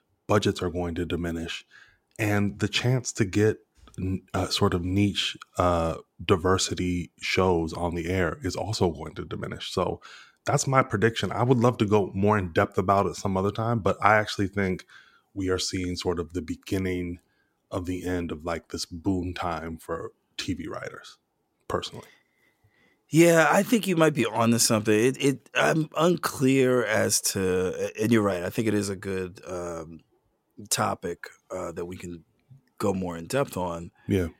Budgets are going to diminish. And the chance to get uh, sort of niche uh, diversity shows on the air is also going to diminish. So that's my prediction. I would love to go more in depth about it some other time, but I actually think we are seeing sort of the beginning of the end of like this boom time for TV writers personally. Yeah. I think you might be on something. It, it, I'm unclear as to, and you're right. I think it is a good, um, topic uh that we can go more in depth on. Yeah.